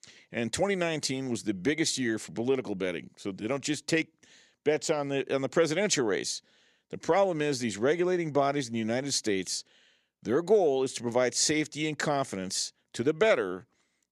and 2019 was the biggest year for political betting. So they don't just take bets on the on the presidential race. The problem is these regulating bodies in the United States. Their goal is to provide safety and confidence to the better